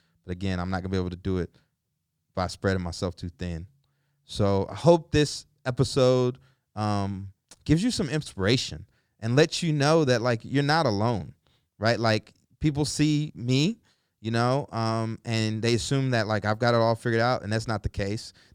But again, I'm not going to be able to do it by spreading myself too thin. So I hope this episode um, gives you some inspiration and lets you know that, like, you're not alone, right? Like, people see me. You know, um, and they assume that, like, I've got it all figured out, and that's not the case.